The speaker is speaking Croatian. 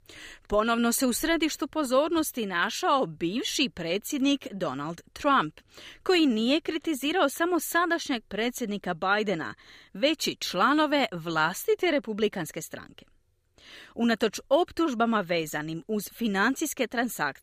Ponovno se u središtu pozornosti našao bivši predsjednik Donald Trump, koji nije kritizirao samo sadašnjeg predsjednika Bidena, već i članove vlastite republikanske stranke. Unatoč optužbama vezanim uz financijske